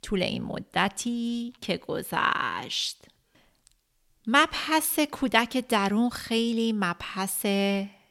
طول این مدتی که گذشت مبحث کودک درون خیلی مبحث